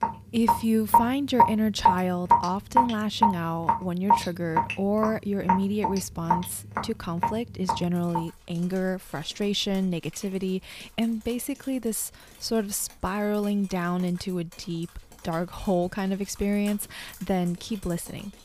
If you find your inner child often lashing out when you're triggered, or your immediate response to conflict is generally anger, frustration, negativity, and basically this sort of spiraling down into a deep, dark hole kind of experience, then keep listening.